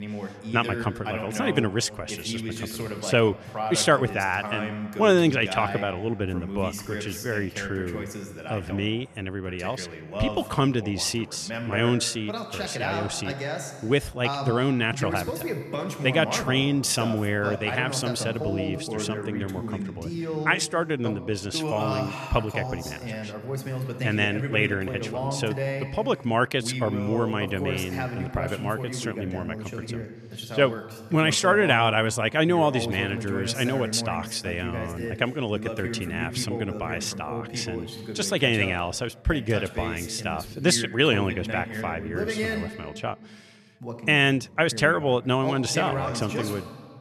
Not my comfort level. It's not even a risk question, it's just my comfort level. So we start with that. And one of the things I talk about a little bit in the book, which is very true of me and everybody else, people come to these seats, my own seat or a CIO seat with like their own natural habitat. they got trained somewhere they have some set of beliefs there's something they're more comfortable with. I started in the business following public equity managers and then later in hedge funds. So the public markets are more my domain than the private markets certainly more my comfort zone. So when I started out I was like, I know all these managers, I know what stocks they own. like I'm gonna look at 13 Fs, I'm gonna buy stocks and just like anything else, I was pretty good at buying stuff. And this really only goes back five years when I left my old shop and i was terrible at knowing when to sell like something would